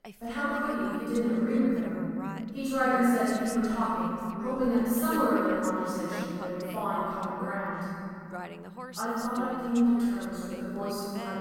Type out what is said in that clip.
but how could he if he didn't agree with her? He tried instead to keep her talking, hoping that somewhere in their conversation they would find common ground. I thought I came to terms with the voice of my